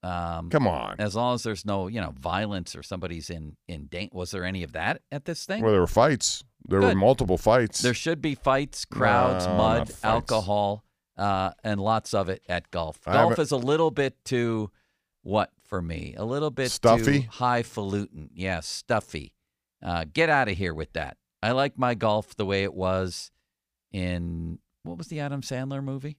Um, Come on! As long as there's no, you know, violence or somebody's in in danger. Was there any of that at this thing? Well, there were fights. There Good. were multiple fights. There should be fights, crowds, no, mud, fights. alcohol, uh, and lots of it at golf. Golf is a little bit too, what for me? A little bit stuffy. Too highfalutin. Yeah, stuffy. Uh, get out of here with that. I like my golf the way it was. In what was the Adam Sandler movie?